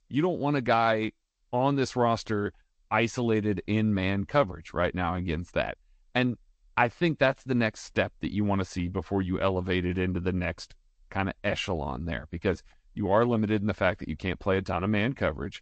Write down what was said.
you don't want a guy on this roster isolated in man coverage right now against that and i think that's the next step that you want to see before you elevate it into the next kind of echelon there because you are limited in the fact that you can't play a ton of man coverage